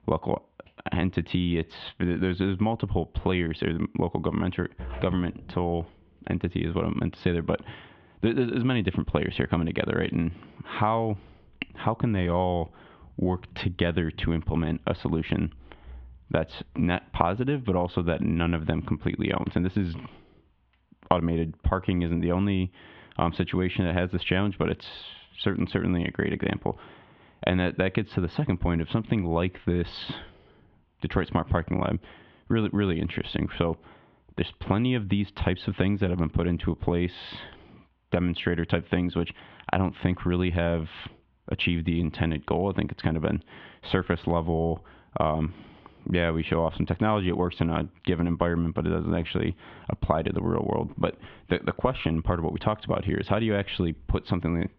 local entity. It's there's, there's multiple players there, the local government or governmental entity is what I'm meant to say there. But there's, there's many different players here coming together, right? And how how can they all work together to implement a solution that's net positive, but also that none of them completely owns? And this is automated parking isn't the only um, situation that has this challenge, but it's Certain certainly a great example, and that that gets to the second point of something like this, Detroit smart parking lab, really really interesting. So there's plenty of these types of things that have been put into a place, demonstrator type things, which I don't think really have achieved the intended goal. I think it's kind of a surface level. Um, yeah, we show off some technology. It works in a given environment, but it doesn't actually apply to the real world. But the, the question, part of what we talked about here, is how do you actually put something